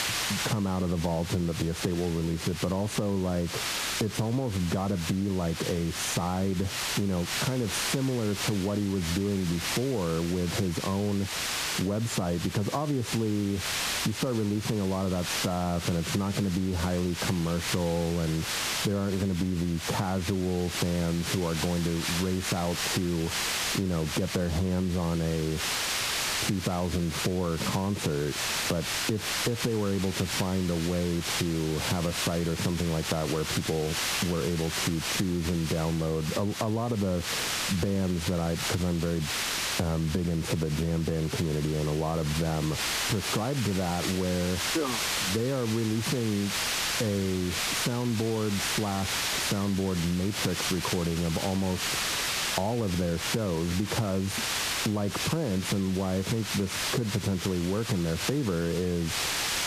come out of the vault and that the estate will release it but also like it's almost got to be like a side, you know, kind of similar to what he was doing before with his own website. Because obviously, you start releasing a lot of that stuff and it's not going to be highly commercial and there aren't going to be the casual fans who are going to race out to, you know, get their hands on a 2004 concert. But if, if they were able to find a way to have a site or something like that where people were able to choose and download a, a lot of the bands that I, because I'm very um, big into the jam band community, and a lot of them prescribed that where sure. they are releasing a soundboard slash soundboard matrix recording of almost all of their shows because like Prince and why I think this could potentially work in their favor is